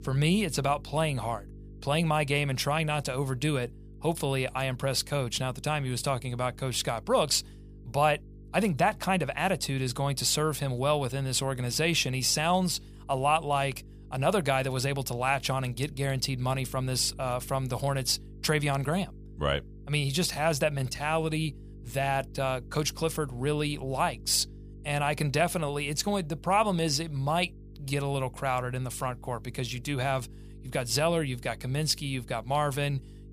For me, it's about playing hard, playing my game, and trying not to overdo it. Hopefully, I impress Coach. Now, at the time, he was talking about Coach Scott Brooks, but I think that kind of attitude is going to serve him well within this organization. He sounds a lot like another guy that was able to latch on and get guaranteed money from this uh, from the Hornets, Travion Graham. Right. I mean, he just has that mentality that uh, Coach Clifford really likes. And I can definitely. It's going. The problem is, it might get a little crowded in the front court because you do have, you've got Zeller, you've got Kaminsky, you've got Marvin,